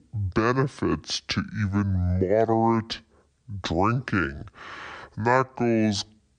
benefits to even moderate drinking, and that goes